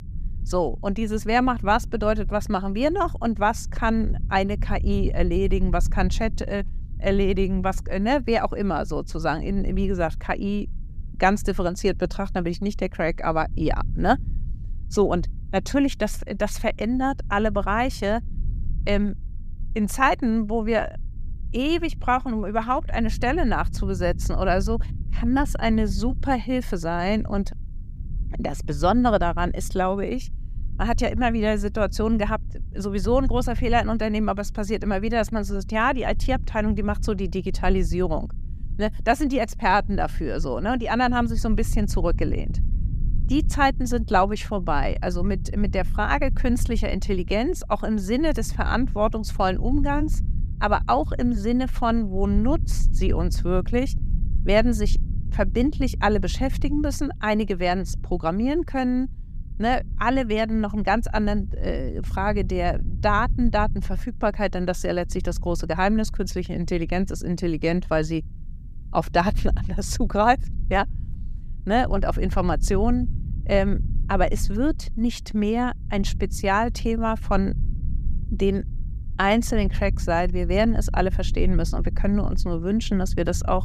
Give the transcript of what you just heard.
so und dieses wer macht was bedeutet was machen wir noch und was kann eine KI erledigen was kann Chat äh, erledigen was äh, ne? wer auch immer sozusagen in, wie gesagt KI ganz differenziert betrachten da bin ich nicht der Crack, aber ja, eher ne? so und natürlich das, das verändert alle Bereiche ähm, in Zeiten wo wir, ewig brauchen, um überhaupt eine Stelle nachzubesetzen oder so, kann das eine super Hilfe sein. Und das Besondere daran ist, glaube ich, man hat ja immer wieder Situationen gehabt, sowieso ein großer Fehler in Unternehmen, aber es passiert immer wieder, dass man so sagt, ja, die IT-Abteilung, die macht so die Digitalisierung. Ne? Das sind die Experten dafür so. Ne? Und die anderen haben sich so ein bisschen zurückgelehnt. Die Zeiten sind, glaube ich, vorbei. Also mit, mit der Frage künstlicher Intelligenz, auch im Sinne des verantwortungsvollen Umgangs, aber auch im Sinne von wo nutzt sie uns wirklich, werden sich verbindlich alle beschäftigen müssen, einige werden es programmieren können, ne? alle werden noch eine ganz anderen äh, Frage der Daten, Datenverfügbarkeit, denn das ist ja letztlich das große Geheimnis. Künstliche Intelligenz ist intelligent, weil sie auf Daten anders zugreift, ja, ne? und auf Informationen. Ähm, aber es wird nicht mehr ein Spezialthema von den Einzelnen Crack seid, wir werden es alle verstehen müssen und wir können uns nur wünschen, dass wir das